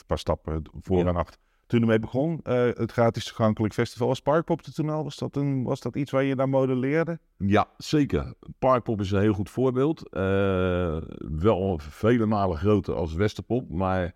paar stappen voor ja. en achter. Toen ermee begon uh, het gratis toegankelijk festival, was Parkpop de toenal was, was dat iets waar je naar modelleerde? Ja, zeker. Parkpop is een heel goed voorbeeld. Uh, wel een vele malen groter als Westerpop. Maar